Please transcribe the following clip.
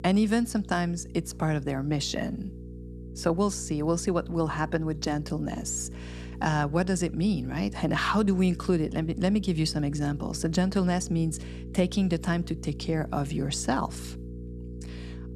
and even sometimes it's part of their mission. So we'll see. We'll see what will happen with gentleness. Uh, what does it mean, right? And how do we include it? Let me, let me give you some examples. So, gentleness means taking the time to take care of yourself,